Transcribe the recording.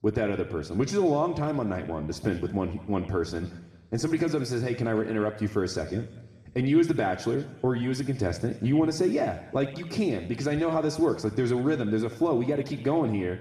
with that other person, which is a long time on night one to spend with one one person and somebody comes up and says hey can i interrupt you for a second and you as the bachelor or you as a contestant you want to say yeah like you can because i know how this works like there's a rhythm there's a flow we got to keep going here